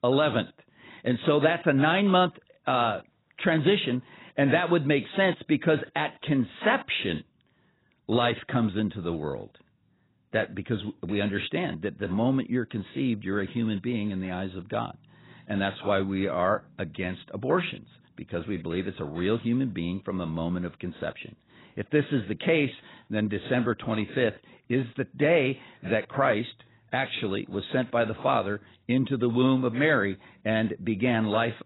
11th and so that's a nine month uh, transition and that would make sense because at conception life comes into the world that, because we understand that the moment you're conceived you're a human being in the eyes of god and that's why we are against abortions because we believe it's a real human being from a moment of conception if this is the case then december 25th is the day that christ actually was sent by the father into the womb of mary and began life